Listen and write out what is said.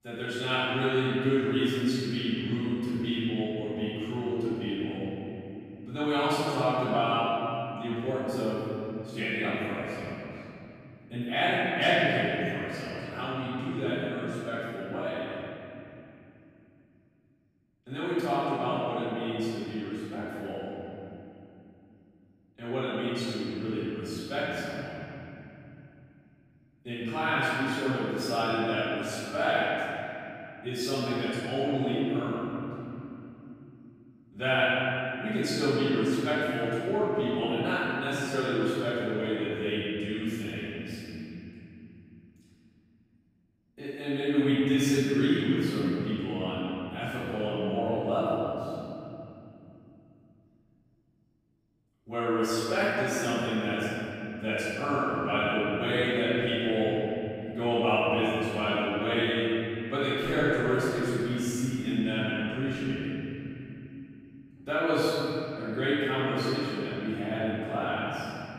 that there's not really good reasons to be rude to people or be cruel to people. But then we also talked about the importance of standing up for ourselves and advocating for ourselves and how we do that in a respectful way. And then we talked about what it means to be respectful and what it means to really respect someone. In class, we sort of decided that respect is something that's only earned, that we can still be respectful toward people and not necessarily respect the way that they do things and maybe we disagree with some people on ethical and moral levels. Where respect is something that's that's earned by the way that people go about business, by the way, by the characteristics we see in them and appreciate. That was a great conversation that we had in class